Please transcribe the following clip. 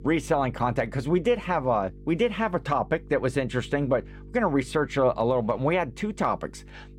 reselling content because we did have a we did have a topic that was interesting but we're going to research a, a little bit and we had two topics